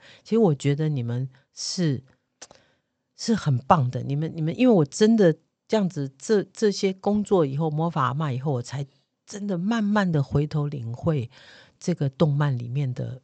？其实我觉得你们是是很棒的，你们你们，因为我真的。这样子，这这些工作以后，魔法阿妈以后，我才真的慢慢的回头领会这个动漫里面的